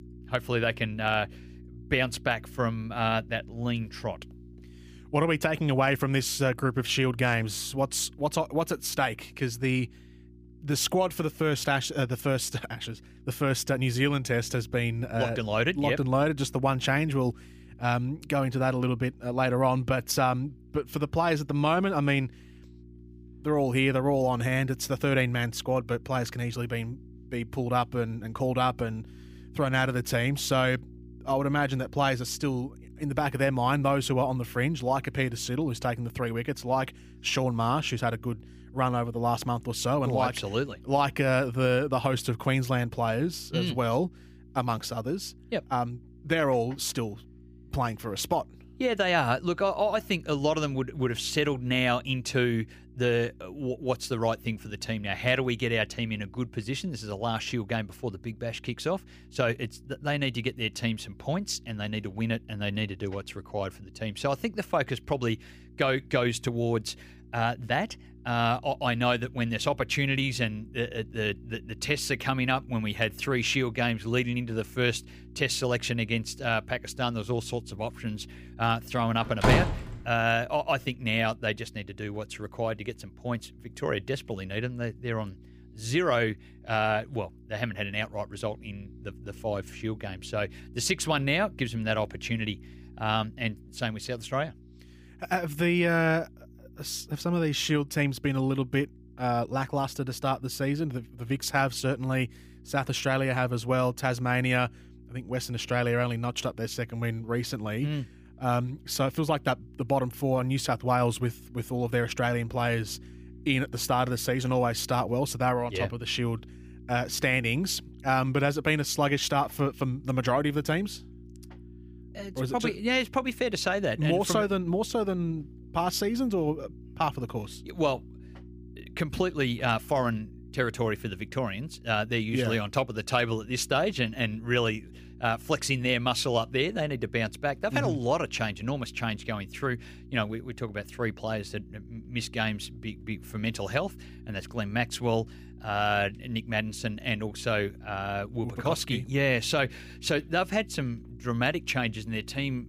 Hopefully, they can uh, bounce back from uh, that lean trot. What are we taking away from this uh, group of shield games? What's what's what's at stake? Because the. The squad for the first Ash, uh, the first ashes the first uh, New Zealand test has been uh, locked and loaded. Locked yep. and loaded. Just the one change. We'll um, go into that a little bit uh, later on. But um, but for the players at the moment, I mean, they're all here. They're all on hand. It's the thirteen man squad. But players can easily be, be pulled up and, and called up and thrown out of the team. So I would imagine that players are still in the back of their mind. Those who are on the fringe, like a Peter Siddle, who's taken the three wickets, like Sean Marsh, who's had a good. Run over the last month or so, and like, absolutely like uh, the the host of Queensland players as mm. well, amongst others. Yep, um, they're all still playing for a spot. Yeah, they are. Look, I, I think a lot of them would, would have settled now into the what's the right thing for the team now. How do we get our team in a good position? This is a last shield game before the Big Bash kicks off, so it's they need to get their team some points and they need to win it and they need to do what's required for the team. So I think the focus probably go goes towards uh, that. Uh, I know that when there's opportunities and the the, the the tests are coming up, when we had three Shield games leading into the first Test selection against uh, Pakistan, there's all sorts of options uh, thrown up and about. Uh, I think now they just need to do what's required to get some points. Victoria desperately need them. They're on zero. Uh, well, they haven't had an outright result in the, the five Shield games. So the 6 1 now gives them that opportunity. Um, and same with South Australia. Uh, the. Uh have some of these shield teams been a little bit uh, lackluster to start the season? The, the Vics have certainly. South Australia have as well. Tasmania, I think Western Australia only notched up their second win recently. Mm. Um, so it feels like that the bottom four, New South Wales, with with all of their Australian players in at the start of the season, always start well. So they were on yeah. top of the shield uh, standings. Um, but has it been a sluggish start for, for the majority of the teams? It's probably, it just, yeah, it's probably fair to say that and more from, so than more so than. Past seasons or half of the course? Well, completely uh, foreign territory for the Victorians. Uh, they're usually yeah. on top of the table at this stage and, and really. Uh, flexing their muscle up there. They need to bounce back. They've mm-hmm. had a lot of change, enormous change going through. You know, we, we talk about three players that miss games for mental health, and that's Glenn Maxwell, uh, Nick Maddenson, and also uh, Will Yeah, so so they've had some dramatic changes, and their team